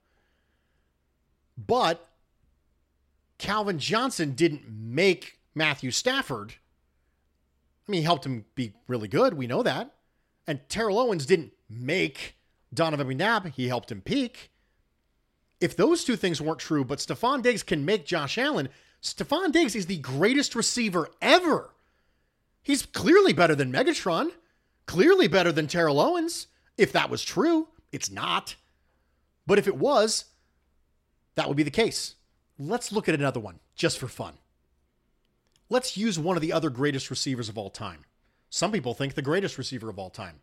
But Calvin Johnson didn't make Matthew Stafford. I mean, he helped him be really good. We know that. And Terrell Owens didn't make Donovan McNabb. He helped him peak. If those two things weren't true, but Stefan Diggs can make Josh Allen, Stefan Diggs is the greatest receiver ever. He's clearly better than Megatron, clearly better than Terrell Owens. If that was true, it's not. But if it was, that would be the case. Let's look at another one just for fun. Let's use one of the other greatest receivers of all time. Some people think the greatest receiver of all time.